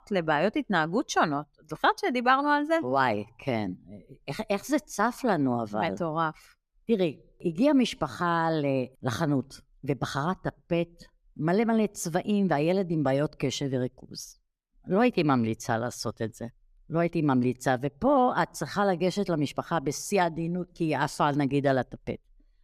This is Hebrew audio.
לבעיות התנהגות שונות. זוכרת שדיברנו על זה? וואי, כן. איך, איך זה צף לנו, אבל. מטורף. תראי, הגיעה משפחה לחנות, ובחרה טפט מלא מלא צבעים, והילד עם בעיות קשב וריכוז. לא הייתי ממליצה לעשות את זה. לא הייתי ממליצה. ופה את צריכה לגשת למשפחה בשיא עדינות, כי היא עפה, נגיד, על הטפט.